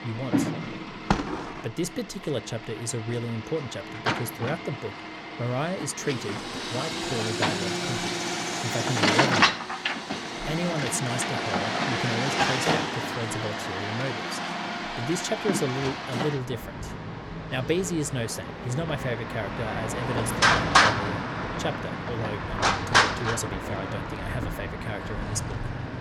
you want but this particular chapter is a really important chapter because throughout the book, mariah is treated quite poorly by a lot of people, in fact nearly everyone. anyone that's nice to her, you can always trace back to threads of ulterior motives. but this chapter is a little, a little different. now, beesy is no saint. he's not my favourite character, as evidenced through that earlier chapter, although, i mean, to, to also be fair, i don't think i have a favourite character in this book.